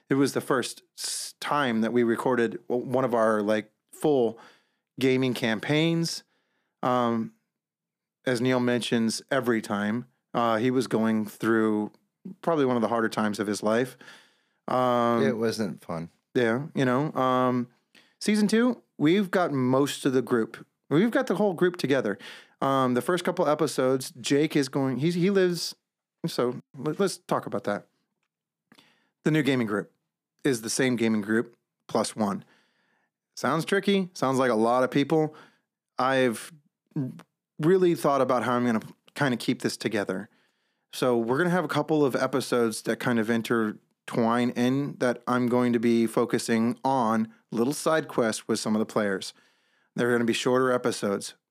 it was the first time that we recorded one of our like full gaming campaigns. Um, as Neil mentions, every time uh, he was going through probably one of the harder times of his life. Um, it wasn't fun. Yeah, you know, um, season two, we've got most of the group. We've got the whole group together. Um, the first couple episodes, Jake is going, he's, he lives, so let, let's talk about that. The new gaming group is the same gaming group plus one. Sounds tricky, sounds like a lot of people. I've really thought about how I'm going to kind of keep this together. So, we're going to have a couple of episodes that kind of intertwine in that I'm going to be focusing on little side quests with some of the players. They're going to be shorter episodes.